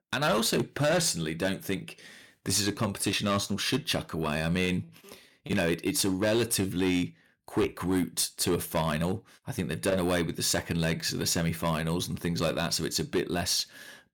And I also personally don't think. This is a competition Arsenal should chuck away. I mean, you know, it, it's a relatively quick route to a final. I think they've done away with the second legs of the semi finals and things like that, so it's a bit less